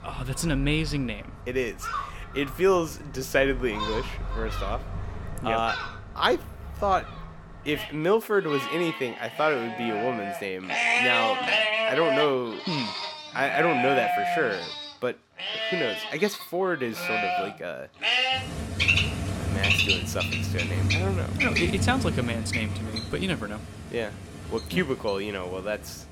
oh, that's an amazing name. It is. It feels decidedly English. First off, yeah. uh, I thought. If Milford was anything, I thought it would be a woman's name. Now, I don't know. Hmm. I, I don't know that for sure. But who knows? I guess Ford is sort of like a a masculine suffix to a name. I don't know. I don't know. It, it sounds like a man's name to me, but you never know. Yeah. Well, cubicle, hmm. you know. Well, that's